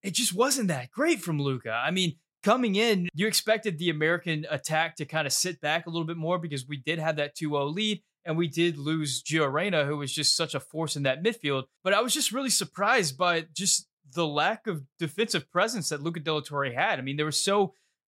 it just wasn't that great from Luca. I mean Coming in, you expected the American attack to kind of sit back a little bit more because we did have that 2 0 lead and we did lose Gio Reyna, who was just such a force in that midfield. But I was just really surprised by just the lack of defensive presence that Luca Toro had. I mean, there were so